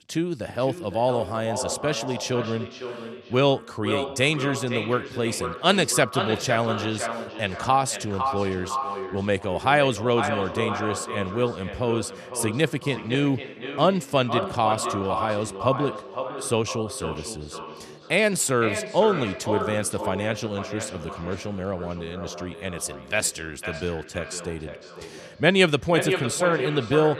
to the health of all Ohioans, especially children, will create dangers in the workplace and unacceptable challenges and costs to employers, will make Ohio's roads more dangerous, and will impose significant new unfunded costs to Ohio's public social services. And serves only to advance the financial interests of the commercial marijuana industry and its investors, the bill text stated. Many of the points of concern in the bill